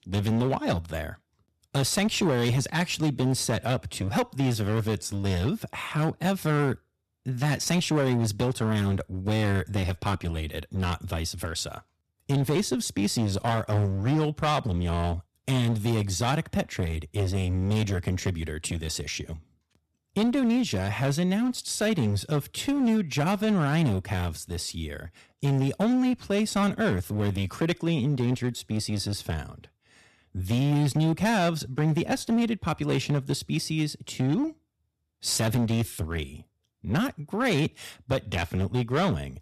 live in the wild there. A sanctuary has actually been set up to help these vervets live. However, that sanctuary was built around where they have populated, not vice versa. Invasive species are a real problem, y'all, and the exotic pet trade is a major contributor to this issue. Indonesia has announced sightings of two new Javan rhino calves this year, in the only place on Earth where the critically endangered species is found. These new calves bring the estimated population of the species to 73. Not great, but definitely growing.